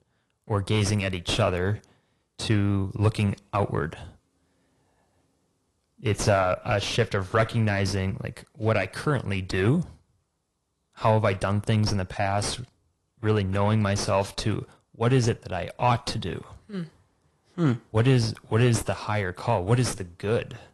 or gazing at each other to looking outward. It's a, a shift of recognizing, like, what I currently do. How have I done things in the past? Really knowing myself to what is it that I ought to do? Hmm. Hmm. What, is, what is the higher call? What is the good